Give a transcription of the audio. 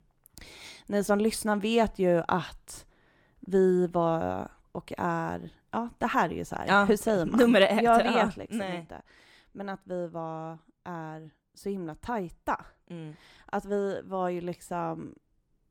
Ni som lyssnar vet ju att vi var och är, ja det här är ju så här. Ja, hur säger man? vet nummer ett. Jag vet, ja. liksom inte. Men att vi var, är så himla tajta. Mm. Att vi var ju liksom,